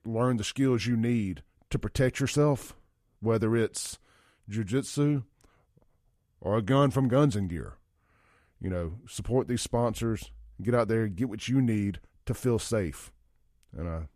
learn the skills you need to protect yourself, whether it's Jiu Jitsu or a gun from Guns and Gear. You know, support these sponsors. Get out there, get what you need to feel safe. And uh,